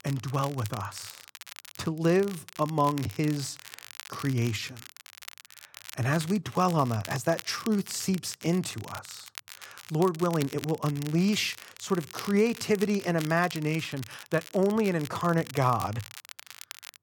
And dwell with us to live among his creation. And as we dwell on that, as that truth seeps into us, Lord willing, it will unleash sort of creativity and imagination that only an incarnate God